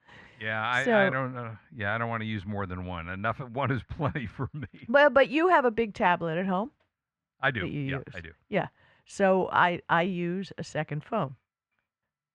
Yeah, I, so, I don't uh, Yeah, I don't want to use more than one. Enough, of one is plenty for me. Well, but, but you have a big tablet at home. I do. Yeah, use. I do. Yeah. So I, I use a second phone.